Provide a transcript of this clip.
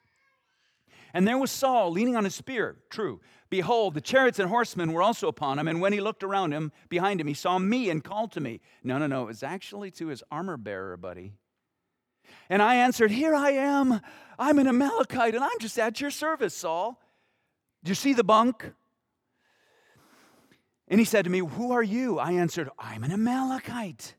And there was Saul leaning on his spear. True. Behold, the chariots and horsemen were also upon him. And when he looked around him, behind him, he saw me and called to me. No, no, no, it was actually to his armor bearer, buddy. And I answered, Here I am. I'm an Amalekite and I'm just at your service, Saul. Do you see the bunk? And he said to me, Who are you? I answered, I'm an Amalekite.